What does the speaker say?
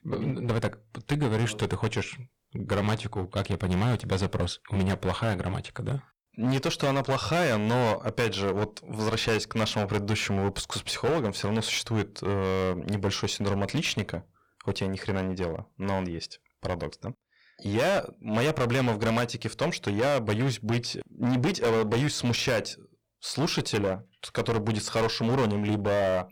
Давай так, ты говоришь, что ты хочешь грамматику, как я понимаю, у тебя запрос. У меня плохая грамматика, да? Не то, что она плохая, но опять же, вот возвращаясь к нашему предыдущему выпуску с психологом, все равно существует э, небольшой синдром отличника, хоть я ни хрена не делаю, но он есть, парадокс, да. Я, моя проблема в грамматике в том, что я боюсь быть, не быть, а боюсь смущать слушателя, который будет с хорошим уровнем, либо